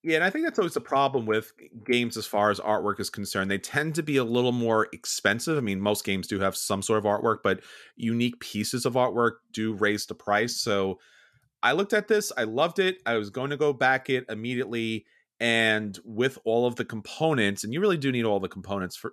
yeah, and I think that's always the problem with games as far as artwork is concerned. They tend to be a little more expensive. I mean, most games do have some sort of artwork, but unique pieces of artwork do raise the price. So I looked at this, I loved it. I was going to go back it immediately. And with all of the components, and you really do need all the components for,